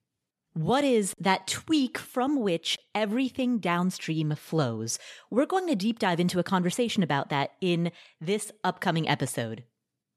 What is that tweak from which everything downstream flows? We're going to deep dive into a conversation about that in this upcoming episode.